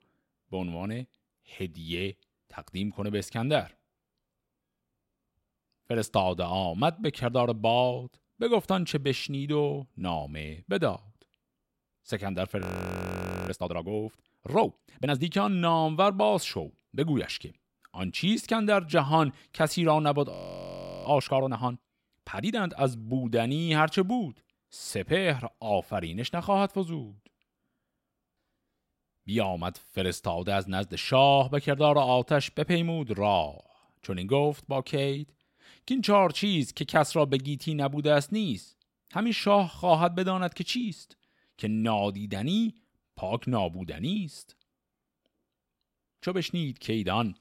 به عنوان هدیه تقدیم کنه به اسکندر فرستاده آمد به کردار باد بگفتان چه بشنید و نامه بداد سکندر فرستاده را گفت رو به نزدیکان نامور باز شو بگویش که آن چیز که در جهان کسی را نبود آشکار و نهان پدیدند از بودنی هرچه بود سپهر آفرینش نخواهد فزود بی آمد فرستاده از نزد شاه به کردار آتش بپیمود را چون این گفت با کید که این چهار چیز که کس را به نبوده است نیست همین شاه خواهد بداند که چیست که نادیدنی پاک نابودنی است چو بشنید کیدان